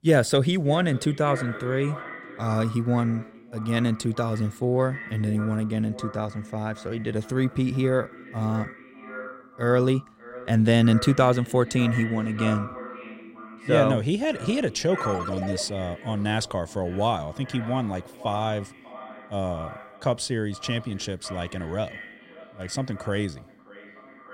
Yeah. So he won in two thousand three. Uh, he won. Again in two thousand four, and then he won again in two thousand five. So he did a three-peat here, uh, early, and then in two thousand fourteen he won again. So- yeah, no, he had he had a chokehold on this uh, on NASCAR for a while. I think he won like five uh, Cup Series championships like in a row, like something crazy.